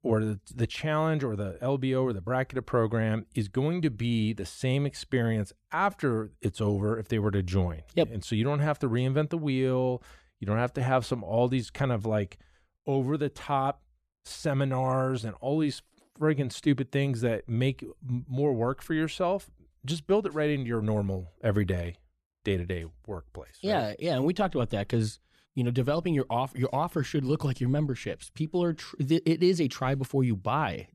or the, the challenge or the lbo or the bracketed program is going to be the same experience after it's over if they were to join yep. and so you don't have to reinvent the wheel you don't have to have some all these kind of like over the top seminars and all these friggin' stupid things that make more work for yourself just build it right into your normal everyday day-to-day workplace yeah right? yeah and we talked about that because you know, developing your offer, your offer should look like your memberships. People are tr- th- it is a try before you buy.